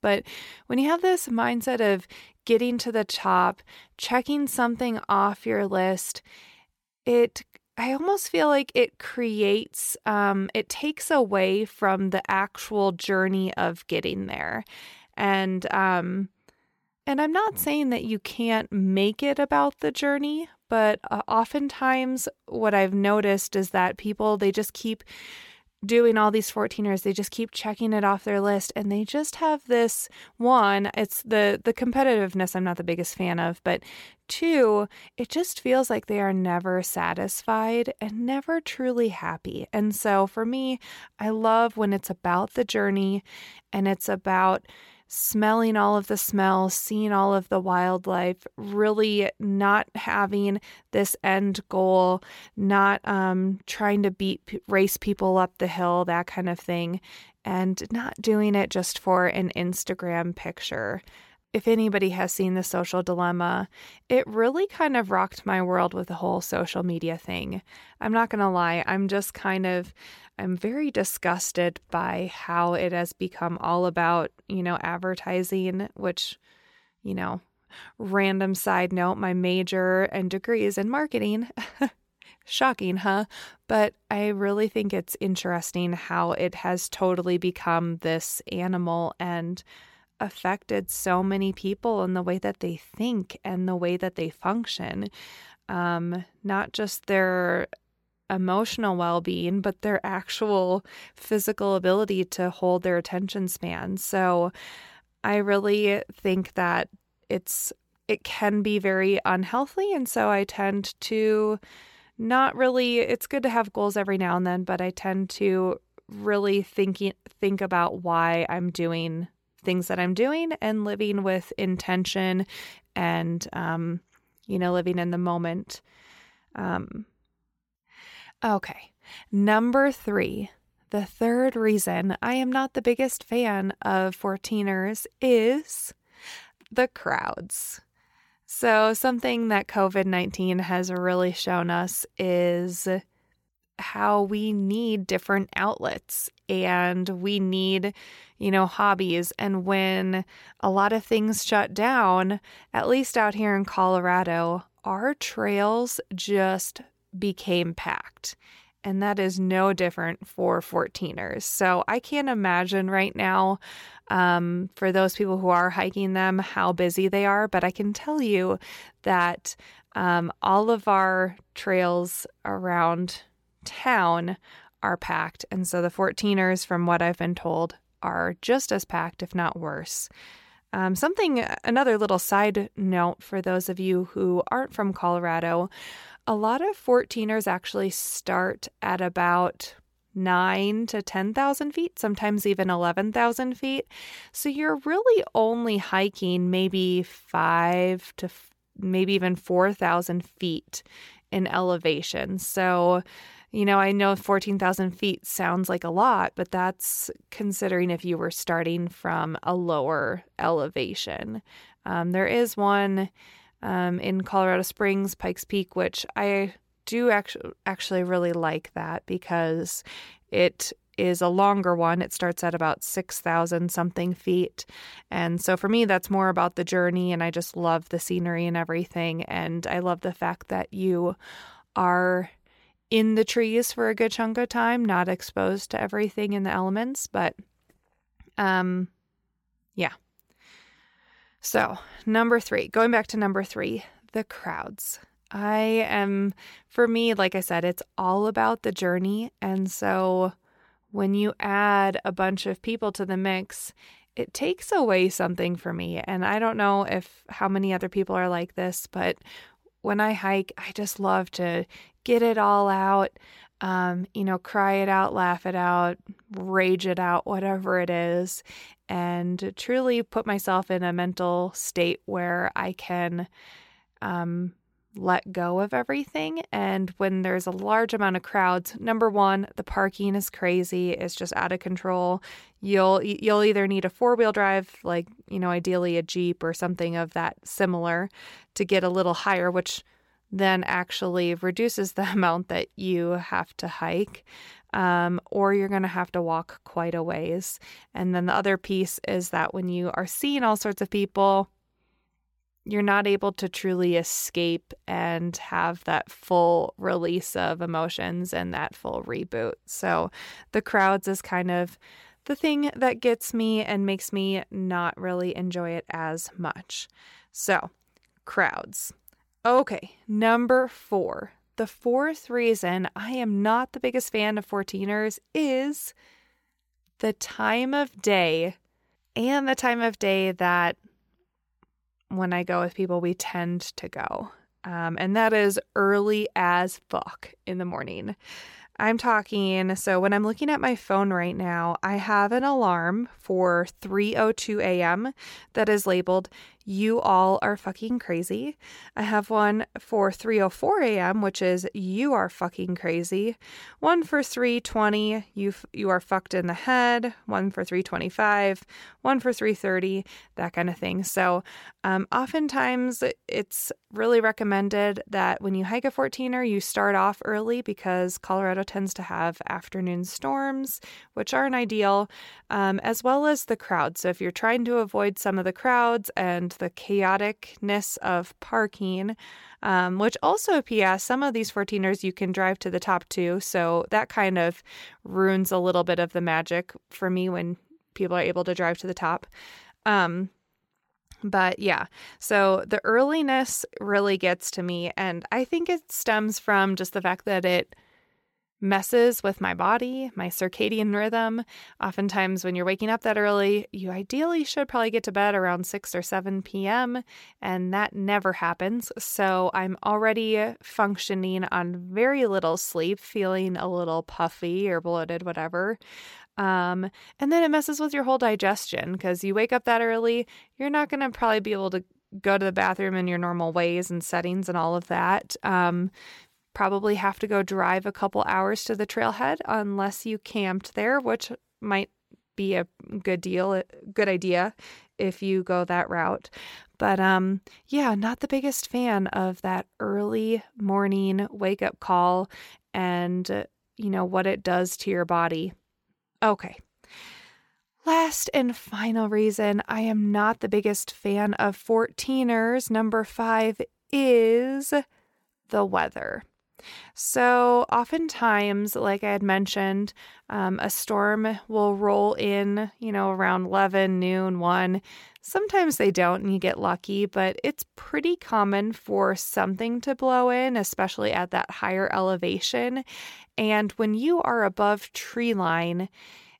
but when you have this mindset of getting to the top, checking something off your list, it I almost feel like it creates, um, it takes away from the actual journey of getting there, and um, and I'm not saying that you can't make it about the journey, but uh, oftentimes what I've noticed is that people they just keep. Doing all these 14ers, they just keep checking it off their list, and they just have this one it's the, the competitiveness I'm not the biggest fan of, but two it just feels like they are never satisfied and never truly happy. And so, for me, I love when it's about the journey and it's about. Smelling all of the smell, seeing all of the wildlife, really not having this end goal, not um, trying to beat, race people up the hill, that kind of thing, and not doing it just for an Instagram picture. If anybody has seen The Social Dilemma, it really kind of rocked my world with the whole social media thing. I'm not going to lie. I'm just kind of, I'm very disgusted by how it has become all about, you know, advertising, which, you know, random side note my major and degree is in marketing. Shocking, huh? But I really think it's interesting how it has totally become this animal and affected so many people in the way that they think and the way that they function um, not just their emotional well-being but their actual physical ability to hold their attention span so i really think that it's it can be very unhealthy and so i tend to not really it's good to have goals every now and then but i tend to really thinking think about why i'm doing Things that I'm doing and living with intention and, um, you know, living in the moment. Um, okay. Number three, the third reason I am not the biggest fan of 14ers is the crowds. So, something that COVID 19 has really shown us is. How we need different outlets and we need, you know, hobbies. And when a lot of things shut down, at least out here in Colorado, our trails just became packed. And that is no different for 14ers. So I can't imagine right now, um, for those people who are hiking them, how busy they are. But I can tell you that um, all of our trails around, Town are packed, and so the fourteeners, from what I've been told, are just as packed, if not worse. Um, something, another little side note for those of you who aren't from Colorado: a lot of fourteeners actually start at about nine to ten thousand feet, sometimes even eleven thousand feet. So you're really only hiking maybe five to f- maybe even four thousand feet in elevation. So. You know, I know 14,000 feet sounds like a lot, but that's considering if you were starting from a lower elevation. Um, there is one um, in Colorado Springs, Pikes Peak, which I do actu- actually really like that because it is a longer one. It starts at about 6,000 something feet. And so for me, that's more about the journey, and I just love the scenery and everything. And I love the fact that you are in the trees for a good chunk of time not exposed to everything in the elements but um yeah so number 3 going back to number 3 the crowds i am for me like i said it's all about the journey and so when you add a bunch of people to the mix it takes away something for me and i don't know if how many other people are like this but when i hike i just love to get it all out um, you know cry it out laugh it out, rage it out whatever it is and truly put myself in a mental state where I can um, let go of everything and when there's a large amount of crowds number one the parking is crazy it's just out of control you'll you'll either need a four-wheel drive like you know ideally a jeep or something of that similar to get a little higher which, then actually reduces the amount that you have to hike, um, or you're going to have to walk quite a ways. And then the other piece is that when you are seeing all sorts of people, you're not able to truly escape and have that full release of emotions and that full reboot. So the crowds is kind of the thing that gets me and makes me not really enjoy it as much. So, crowds. Okay, number four. The fourth reason I am not the biggest fan of 14ers is the time of day and the time of day that when I go with people, we tend to go. Um, and that is early as fuck in the morning. I'm talking, so when I'm looking at my phone right now, I have an alarm for 3:02 a.m. that is labeled you all are fucking crazy i have one for 304 a.m. which is you are fucking crazy one for 320 you f- you are fucked in the head one for 325 one for 330 that kind of thing so um, oftentimes it's really recommended that when you hike a 14er you start off early because colorado tends to have afternoon storms which aren't ideal um, as well as the crowd so if you're trying to avoid some of the crowds and the chaoticness of parking, um, which also P.S. Some of these 14ers you can drive to the top too. So that kind of ruins a little bit of the magic for me when people are able to drive to the top. Um, but yeah, so the earliness really gets to me. And I think it stems from just the fact that it. Messes with my body, my circadian rhythm. Oftentimes, when you're waking up that early, you ideally should probably get to bed around 6 or 7 p.m., and that never happens. So, I'm already functioning on very little sleep, feeling a little puffy or bloated, whatever. Um, and then it messes with your whole digestion because you wake up that early, you're not going to probably be able to go to the bathroom in your normal ways and settings and all of that. Um, Probably have to go drive a couple hours to the trailhead unless you camped there, which might be a good deal, a good idea if you go that route. But um yeah, not the biggest fan of that early morning wake-up call and uh, you know what it does to your body. Okay. Last and final reason I am not the biggest fan of 14ers. Number five is the weather so oftentimes like i had mentioned um, a storm will roll in you know around 11 noon 1 sometimes they don't and you get lucky but it's pretty common for something to blow in especially at that higher elevation and when you are above tree line